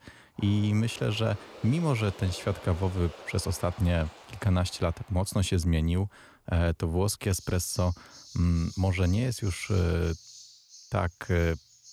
I myślę, że mimo, że ten świat kawowy przez ostatnie kilkanaście lat mocno się zmienił, to włoskie espresso może nie jest już tak